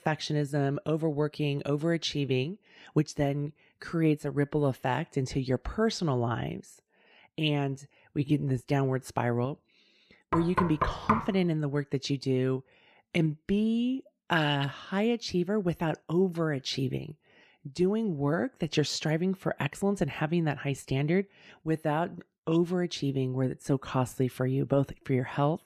overworking, overachieving, which then creates a ripple effect into your personal lives. And we get in this downward spiral where you can be confident in the work that you do and be a high achiever without overachieving. Doing work that you're striving for excellence and having that high standard without overachieving, where it's so costly for you, both for your health